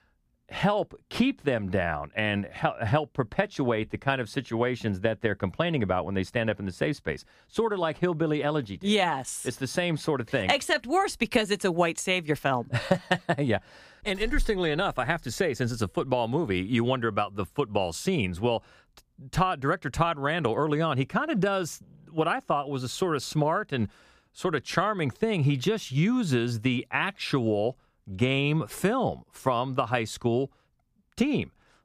Help keep them down and help perpetuate the kind of situations that they're complaining about when they stand up in the safe space. Sort of like Hillbilly Elegy. Did. Yes. It's the same sort of thing. Except worse because it's a White Savior film. yeah. And interestingly enough, I have to say, since it's a football movie, you wonder about the football scenes. Well, Todd, director Todd Randall early on, he kind of does what I thought was a sort of smart and sort of charming thing. He just uses the actual. Game film from the high school team.